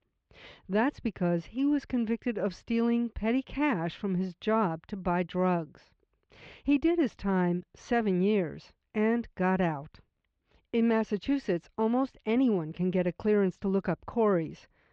That's because he was convicted of stealing petty cash from his job to buy drugs. He did his time seven years and got out. In Massachusetts, almost anyone can get a clearance to look up quarries